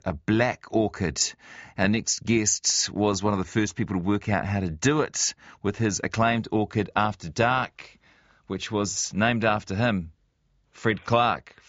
a black orchid. Our next guest was one of the first people to work out how to do it with his acclaimed orchid, After Dark. Which was named after him, Fred Clark